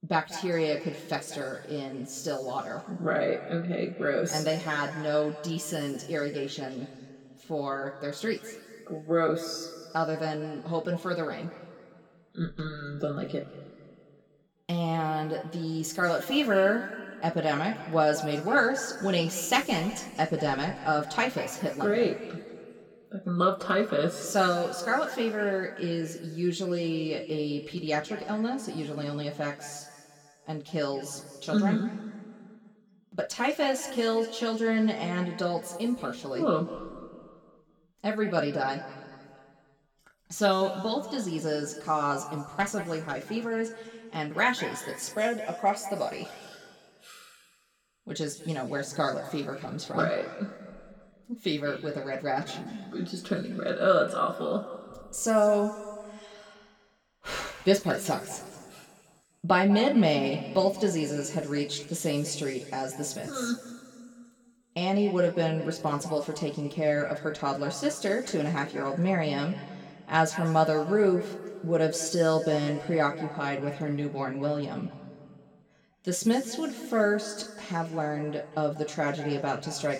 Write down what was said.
bacteria could fester in still water right okay gross and they had no decent irrigation for their streets gross other than hoping for the rain mm don't like it and the scarlet fever Epidemic was made worse when a second epidemic of typhus hit London. Great, I can love typhus. So scarlet fever is usually a pediatric illness; it usually only affects and kills children. Mm-hmm. But typhus kills children and adults impartially. Oh. Everybody die. So both diseases cause impressively high fevers and rashes that spread across the body which is you know where scarlet fever comes from right fever with a red rash which is turning red oh that's awful so. this part sucks by mid may both diseases had reached the same street as the smiths. Hmm. annie would have been responsible for taking care of her toddler sister two and a half year old miriam as her mother ruth would have still been preoccupied with her newborn william. The Smiths would first have learned of the tragedy about to